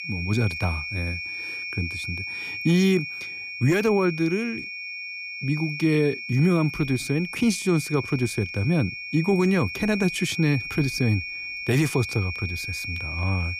뭐 모자르다 예. 그런 뜻인데 이 위아더 월드를 미국의 유명한 프로듀서인 퀸시 존스가 프로듀스했다면 이 곡은요 캐나다 출신의 프로듀서인 데비 포스터가 프로듀스했습니다. 아.